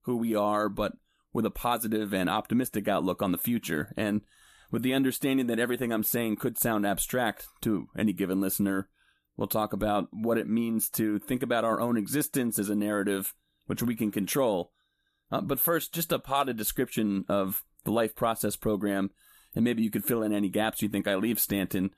who we are, but with a positive and optimistic outlook on the future. And with the understanding that everything I'm saying could sound abstract to any given listener, we'll talk about what it means to think about our own existence as a narrative which we can control. Uh, but first, just a potted of description of the life process program. And maybe you could fill in any gaps you think I leave, Stanton.